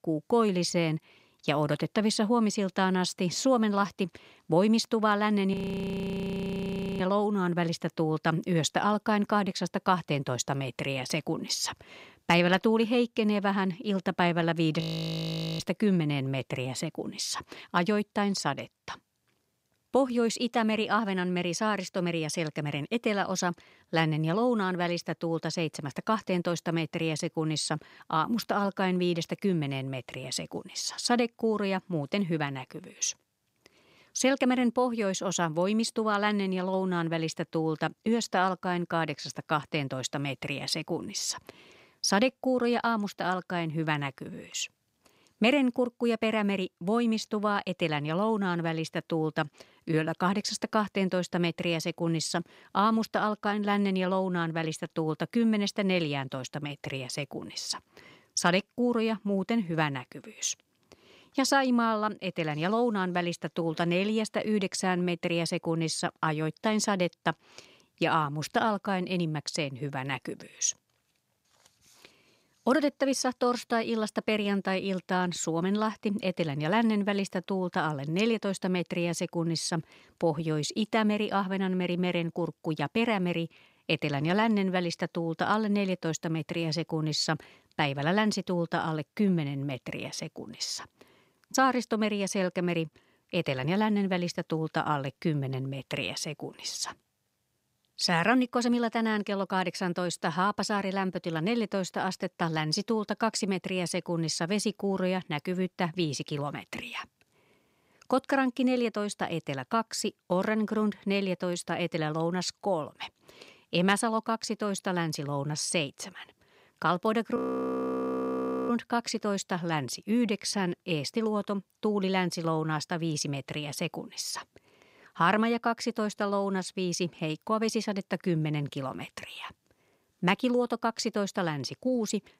koilliseen ja odotettavissa huomisiltaan asti Suomenlahti voimistuvaa lännen ja lounaan välistä tuulta yöstä alkaen 8-12 metriä sekunnissa. Päivällä tuuli heikkenee vähän, iltapäivällä 5-10 metriä sekunnissa. Ajoittain sadetta. Pohjois-Itämeri, Ahvenanmeri, Saaristomeri ja Selkämeren eteläosa, lännen ja lounaan välistä tuulta 7-12 metriä sekunnissa, aamusta alkaen 5-10 metriä sekunnissa. Sadekuuria muuten hyvä näkyvyys. Selkämeren pohjoisosa voimistuvaa lännen ja lounaan välistä tuulta yöstä alkaen 8-12 metriä sekunnissa. Sadekuuroja aamusta alkaen hyvä näkyvyys. Merenkurkku ja perämeri voimistuvaa etelän ja lounaan välistä tuulta yöllä 8-12 metriä sekunnissa, aamusta alkaen lännen ja lounaan välistä tuulta 10-14 metriä sekunnissa. Sadekuuroja muuten hyvä näkyvyys ja Saimaalla etelän ja lounaan välistä tuulta 4–9 metriä sekunnissa ajoittain sadetta ja aamusta alkaen enimmäkseen hyvä näkyvyys. Odotettavissa torstai-illasta perjantai-iltaan Suomenlahti etelän ja lännen välistä tuulta alle 14 metriä sekunnissa, Pohjois-Itämeri, Ahvenanmeri, Merenkurkku ja Perämeri etelän ja lännen välistä tuulta alle 14 metriä sekunnissa, päivällä länsituulta alle 10 metriä sekunnissa. Saaristomeri ja selkämeri, etelän ja lännen välistä tuulta alle 10 metriä sekunnissa. Säärannikkoisemilla tänään kello 18, Haapasaari lämpötila 14 astetta, länsituulta 2 metriä sekunnissa, vesikuuroja näkyvyyttä 5 kilometriä. Kotkarankki 14, etelä 2, Orrengrund 14, etelä lounas 3, Emäsalo 12, länsi lounas 7. Kalpoidegrund 12, länsi 9, eestiluoto, tuuli länsi lounaasta 5 metriä sekunnissa. Harmaja 12, lounas 5, heikkoa vesisadetta 10 kilometriä. Mäkiluoto 12, länsi 6,